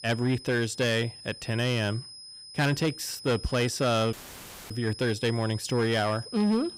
every thursday at 10 a.m kind of takes the place of your thursday morning story hour